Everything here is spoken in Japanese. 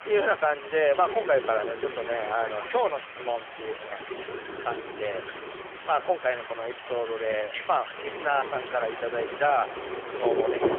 ていう風な感じでまあ今回からねちょっとねあの今日の質問っていう風な感じでまあ今回のこのエピソードでまあリスナーさんから頂い,いた質問をね